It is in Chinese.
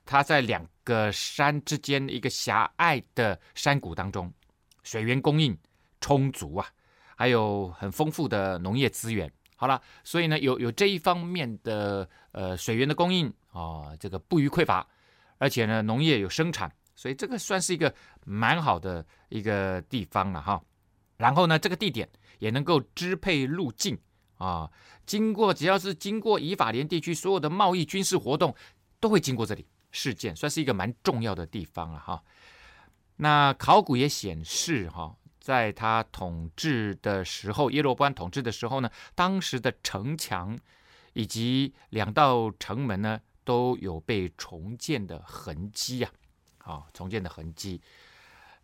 它在两个山之间一个狭隘的山谷当中，水源供应充足啊，还有很丰富的农业资源。好了，所以呢，有有这一方面的呃水源的供应啊、哦，这个不虞匮乏，而且呢，农业有生产，所以这个算是一个蛮好的一个地方了哈、哦。然后呢，这个地点也能够支配路径啊，经过只要是经过以法连地区所有的贸易军事活动，都会经过这里，事件算是一个蛮重要的地方了哈、哦。那考古也显示哈。哦在他统治的时候，耶罗班统治的时候呢，当时的城墙以及两道城门呢，都有被重建的痕迹啊，啊重建的痕迹